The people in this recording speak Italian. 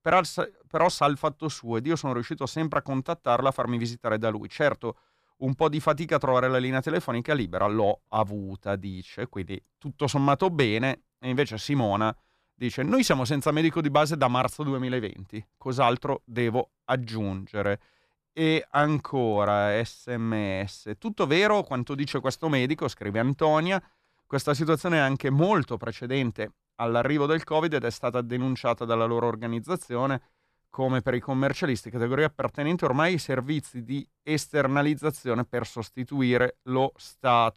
però, però sa il fatto suo ed io sono riuscito sempre a contattarla a farmi visitare da lui certo un po' di fatica a trovare la linea telefonica libera l'ho avuta dice quindi tutto sommato bene e invece Simona Dice, noi siamo senza medico di base da marzo 2020, cos'altro devo aggiungere? E ancora, sms, tutto vero quanto dice questo medico, scrive Antonia, questa situazione è anche molto precedente all'arrivo del Covid ed è stata denunciata dalla loro organizzazione come per i commercialisti, categoria appartenente ormai ai servizi di esternalizzazione per sostituire lo